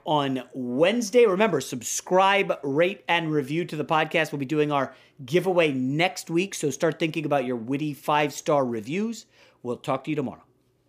on Wednesday. Remember, subscribe, rate, and review to the podcast. We'll be doing our giveaway next week, so start thinking about your witty five star reviews. We'll talk to you tomorrow.